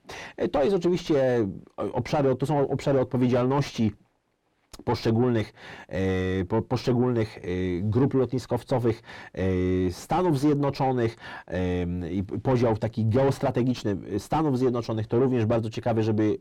To jest oczywiście obszary, to są obszary odpowiedzialności poszczególnych, poszczególnych grup lotniskowcowych Stanów Zjednoczonych i podział taki geostrategiczny Stanów Zjednoczonych, to również bardzo ciekawe, żeby.